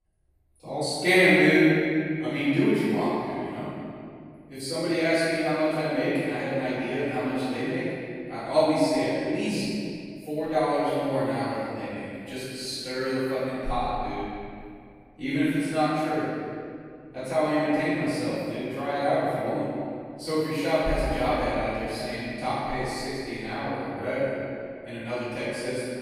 It's all scam, dude. I mean, do what you want, dude, you know? If somebody asks me how much I make and I have an idea on how much they make, I always say at least. Four dollars more an hour than they make. Just to stir the fucking pot, dude. Even if it's not true. That's how I entertain myself, dude. Try it out if you want. So if your shop has a job ad out there saying the top pay is sixty an hour or whatever, and another tech says,